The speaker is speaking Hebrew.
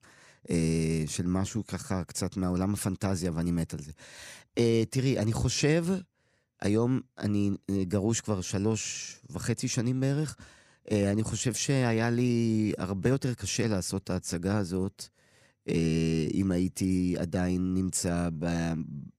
של משהו ככה קצת מהעולם הפנטזיה, ואני מת על זה. תראי, אני חושב... היום אני גרוש כבר שלוש וחצי שנים בערך. אני חושב שהיה לי הרבה יותר קשה לעשות את ההצגה הזאת, אם הייתי עדיין נמצא